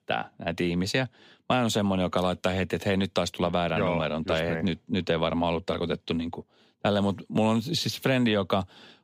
näitä ihmisiä. Mä oon semmoinen, joka laittaa heti, että hei nyt taisi tulla väärän numeron tai hei, niin. että nyt, nyt ei varmaan ollut tarkoitettu niin tälle. Mutta mulla on siis frendi, joka